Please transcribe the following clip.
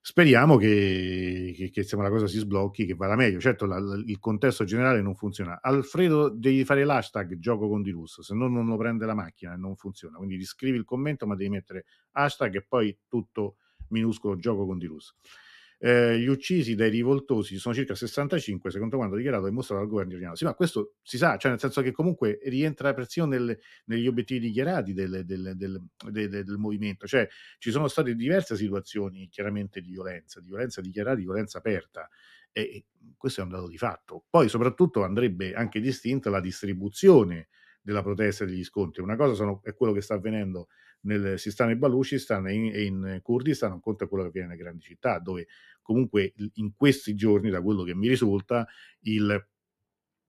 Speriamo che, che, che se la cosa si sblocchi, che vada meglio. Certo, la, il contesto generale non funziona. Alfredo, devi fare l'hashtag gioco con dirusso, se no non lo prende la macchina e non funziona. Quindi riscrivi scrivi il commento, ma devi mettere hashtag e poi tutto minuscolo gioco con dirusso. Gli uccisi dai rivoltosi sono circa 65, secondo quanto dichiarato e mostrato dal governo di Rignano. Sì, Ma questo si sa, cioè nel senso che comunque rientra la pressione negli obiettivi dichiarati del, del, del, del, del, del movimento. Cioè, ci sono state diverse situazioni, chiaramente, di violenza, di violenza dichiarata, di violenza aperta. e, e Questo è un dato di fatto. Poi, soprattutto, andrebbe anche distinta la distribuzione della protesta e degli scontri. Una cosa sono, è quello che sta avvenendo... Nel, si sta nel Balucistan e, e in Kurdistan, non conta quello che viene nelle grandi città, dove comunque in questi giorni, da quello che mi risulta, il,